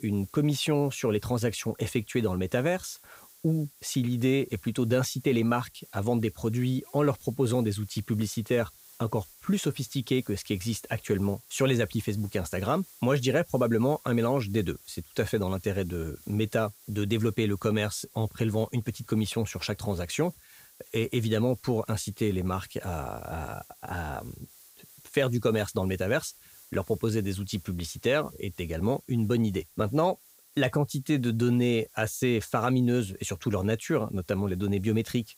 une commission sur les transactions effectuées dans le Metaverse ou si l'idée est plutôt d'inciter les marques à vendre des produits en leur proposant des outils publicitaires encore plus sophistiqués que ce qui existe actuellement sur les applis Facebook et Instagram, moi, je dirais probablement un mélange des deux. C'est tout à fait dans l'intérêt de Meta de développer le commerce en prélevant une petite commission sur chaque transaction. Et évidemment, pour inciter les marques à, à, à faire du commerce dans le métaverse, leur proposer des outils publicitaires est également une bonne idée. Maintenant... La quantité de données assez faramineuses et surtout leur nature, notamment les données biométriques